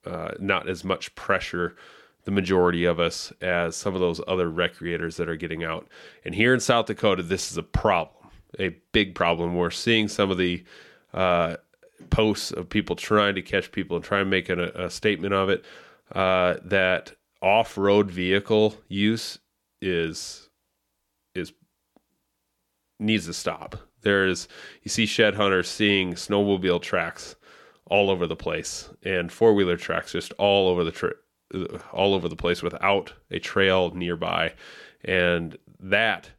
not as much pressure. The majority of us as some of those other recreators that are getting out. And here in South Dakota, this is a problem, a big problem. We're seeing some of the uh, posts of people trying to catch people and try and make an, a statement of it. Uh, that off road vehicle use is is needs to stop. There is, you see, shed hunters seeing snowmobile tracks all over the place and four wheeler tracks just all over the tra- all over the place without a trail nearby, and that